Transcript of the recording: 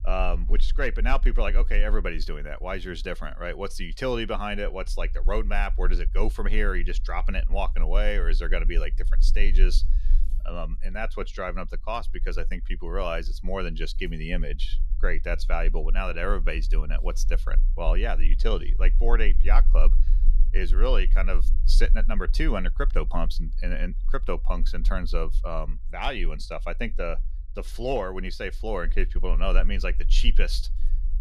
which is great. But now people are like, okay, everybody's doing that. Why is yours different, right? What's the utility behind it? What's like the roadmap? Where does it go from here? Are you just dropping it and walking away or is there going to be like different stages? Um, and that's what's driving up the cost because I think people realize it's more than just giving the image great that's valuable but now that everybody's doing it what's different well yeah the utility like board api club is really kind of sitting at number two under crypto pumps and, and, and crypto punks in terms of um, value and stuff i think the the floor when you say floor in case people don't know that means like the cheapest